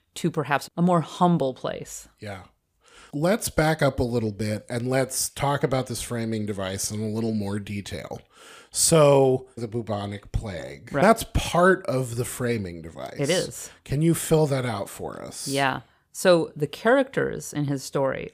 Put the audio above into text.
to perhaps a more humble place yeah Let's back up a little bit and let's talk about this framing device in a little more detail. So, the bubonic plague right. that's part of the framing device. It is. Can you fill that out for us? Yeah. So, the characters in his story